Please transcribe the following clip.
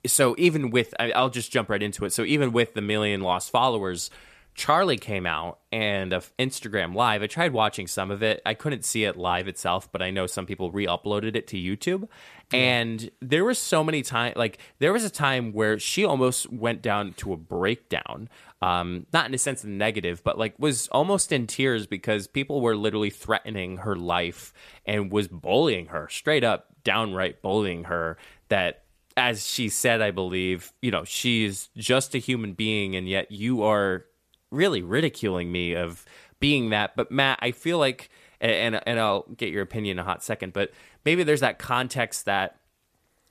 so even with i'll just jump right into it so even with the million lost followers Charlie came out and of Instagram live, I tried watching some of it. I couldn't see it live itself, but I know some people re uploaded it to YouTube mm. and there was so many times, like there was a time where she almost went down to a breakdown. Um, not in a sense of negative, but like was almost in tears because people were literally threatening her life and was bullying her straight up downright bullying her. That as she said, I believe, you know, she's just a human being. And yet you are, Really ridiculing me of being that. But Matt, I feel like, and and I'll get your opinion in a hot second, but maybe there's that context that,